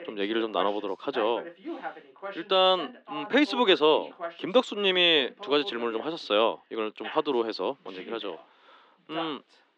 좀 얘기를 좀 나눠보도록 하죠 일단 음, 페이스북에서 김덕수님이 두 가지 질문을 좀 하셨어요 이걸 좀 화두로 해서 먼저 얘기를 하죠 음,